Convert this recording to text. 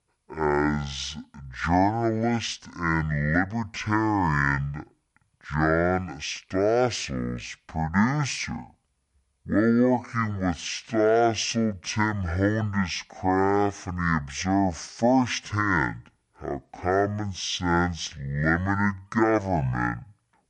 as journalist and libertarian John Stossel's producer. While well, working with Stossel, Tim honed his craft and he observed firsthand how common sense limited government